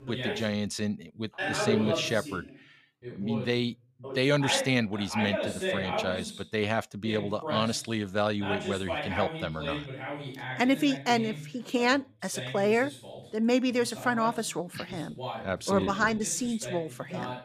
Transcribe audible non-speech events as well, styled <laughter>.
with the Giants and with the same with Shepard. I mean, they. They understand what he's meant to the franchise, but they have to be able to honestly evaluate whether he can help them or not. And if he and if he can't as a player, then maybe there's a front office role for him. <laughs> Absolutely. Or a behind the scenes role for him.